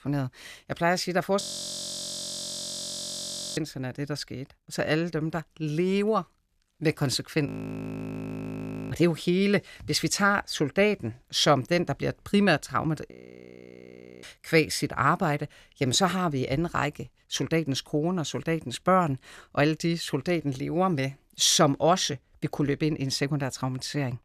Jeg plejer at sige, at der er forskel konsekvenserne af det, der skete. Og så alle dem, der lever med konsekvenserne Og det er jo hele. Hvis vi tager soldaten som den, der bliver primært i sit arbejde, jamen så har vi i anden række soldatens kone og soldatens børn, og alle de soldaten lever med, som også vil kunne løbe ind i en sekundær traumatisering.